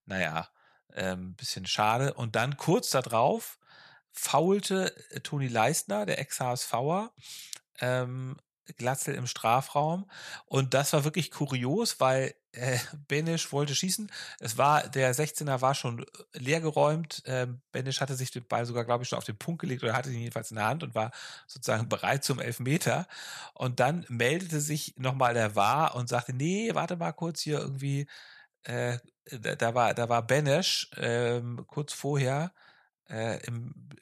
naja, ein äh, bisschen schade. Und dann kurz darauf faulte Toni Leisner, der ex-HSVer, ähm, Glatzel im Strafraum und das war wirklich kurios, weil äh, Benesch wollte schießen, es war, der 16er war schon leergeräumt, äh, Benesch hatte sich den Ball sogar, glaube ich, schon auf den Punkt gelegt oder hatte ihn jedenfalls in der Hand und war sozusagen bereit zum Elfmeter und dann meldete sich nochmal der War und sagte, nee, warte mal kurz hier irgendwie, äh, da, da war, da war Benesch, äh, kurz vorher äh, im,